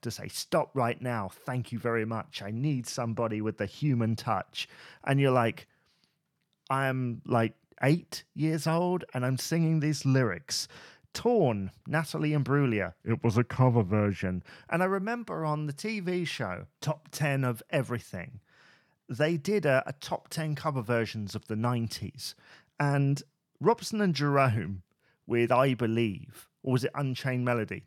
to say, Stop right now. Thank you very much. I need somebody with the human touch. And you're like, I am like eight years old and I'm singing these lyrics. Torn, Natalie Imbruglia. It was a cover version. And I remember on the TV show Top 10 of Everything, they did a, a top 10 cover versions of the 90s. And Robson and Jerome with I Believe, or was it Unchained Melody?